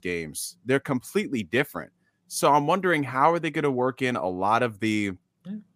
games, they're completely different. So I'm wondering how are they going to work in a lot of the